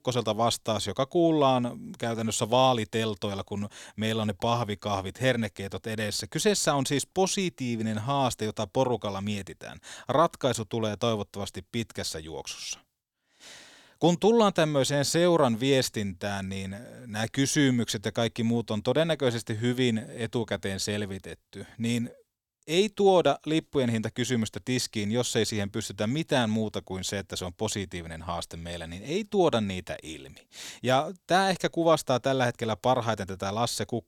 vastaus, joka kuullaan käytännössä vaaliteltoilla, kun meillä on ne pahvikahvit, hernekeetot edessä. On siis positiivinen haaste, jota porukalla mietitään, ratkaisu tulee toivottavasti pitkässä juoksussa. Kun tullaan tämmöiseen seuran viestintään, niin nämä kysymykset ja kaikki muut on todennäköisesti hyvin etukäteen selvitetty, niin ei tuoda lippujen hinta kysymystä tiskiin, jos ei siihen pystytä mitään muuta kuin se, että se on positiivinen haaste meillä, niin ei tuoda niitä ilmi. Ja tämä ehkä kuvastaa tällä hetkellä parhaiten tätä Lasse